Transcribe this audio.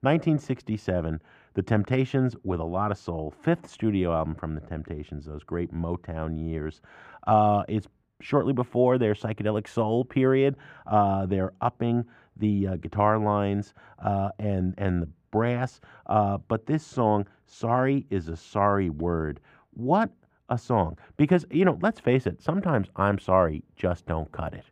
The Temptations with a lot of soul. Fifth studio album from The Temptations. Those great Motown years. Uh, it's shortly before their psychedelic soul period. Uh, they're upping the uh, guitar lines uh, and and the brass. Uh, but this song, "Sorry," is a sorry word. What? a song. Because you know, let's face it. Sometimes I'm sorry just don't cut it.